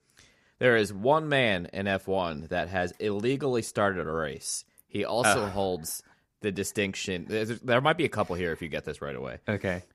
There is one man in F1 that has illegally started a race. He also uh. holds the distinction. There might be a couple here if you get this right away. Okay.